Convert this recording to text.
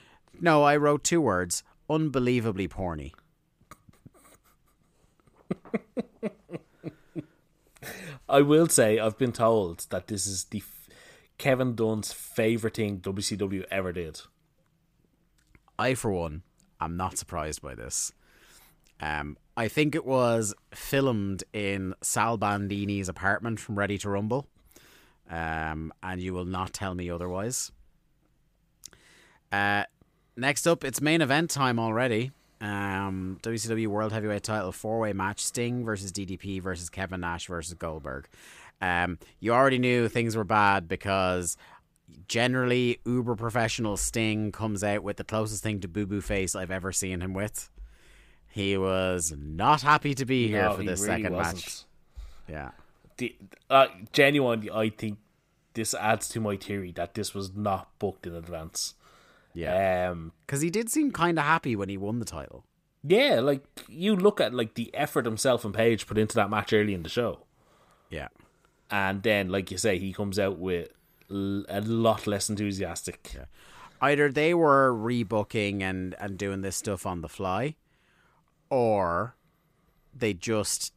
No, I wrote two words. Unbelievably porny. I will say, I've been told that this is the. Kevin Dunn's favourite thing WCW ever did? I, for one, am not surprised by this. Um, I think it was filmed in Sal Bandini's apartment from Ready to Rumble, Um, and you will not tell me otherwise. Uh, Next up, it's main event time already Um, WCW World Heavyweight title four way match Sting versus DDP versus Kevin Nash versus Goldberg. Um, you already knew things were bad because generally uber professional sting comes out with the closest thing to boo boo face i've ever seen him with. he was not happy to be here no, for he this really second wasn't. match yeah the, uh, genuinely i think this adds to my theory that this was not booked in advance yeah because um, he did seem kind of happy when he won the title yeah like you look at like the effort himself and paige put into that match early in the show yeah. And then, like you say, he comes out with a lot less enthusiastic. Yeah. Either they were rebooking and, and doing this stuff on the fly, or they just,